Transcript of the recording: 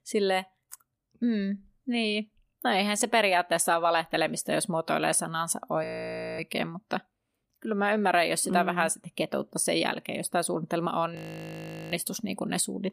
Sille, mm, niin. No eihän se periaatteessa ole valehtelemista, jos muotoilee sanansa oikein, mutta Kyllä mä ymmärrän, jos sitä mm-hmm. vähän sitten ketoutta sen jälkeen, jos tämä suunnitelma onnistus, niin kuin ne